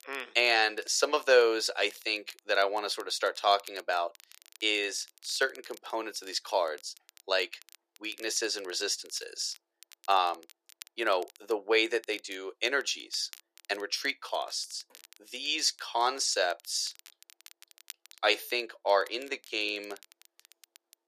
Mm. And some of those, I think that I want to sort of start talking about, is certain components of these cards, like weaknesses and resistances. Um, you know, the way that they do energies and retreat costs. These concepts, I think, are in the game.